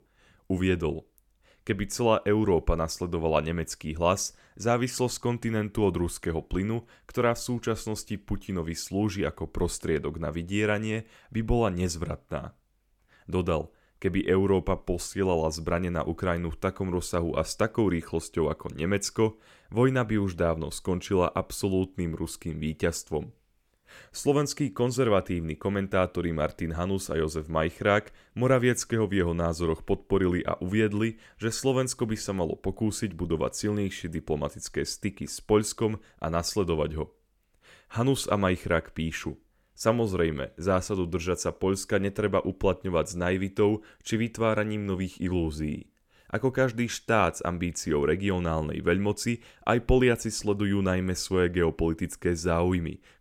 Uviedol: Keby celá Európa nasledovala nemecký hlas, závislosť kontinentu od rúského plynu, ktorá v súčasnosti Putinovi slúži ako prostriedok na vydieranie, by bola nezvratná. Dodal keby Európa posielala zbranie na Ukrajinu v takom rozsahu a s takou rýchlosťou ako Nemecko, vojna by už dávno skončila absolútnym ruským víťazstvom. Slovenskí konzervatívni komentátori Martin Hanus a Jozef Majchrák Moravieckého v jeho názoroch podporili a uviedli, že Slovensko by sa malo pokúsiť budovať silnejšie diplomatické styky s Poľskom a nasledovať ho. Hanus a Majchrák píšu. Samozrejme, zásadu držať sa Poľska netreba uplatňovať s najvitou či vytváraním nových ilúzií. Ako každý štát s ambíciou regionálnej veľmoci, aj Poliaci sledujú najmä svoje geopolitické záujmy,